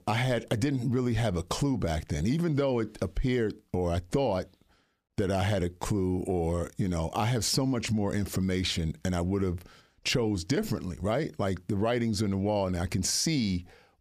i had i didn't really have a clue back then even though it appeared or i thought that i had a clue or you know i have so much more information and i would have chose differently right like the writings on the wall and i can see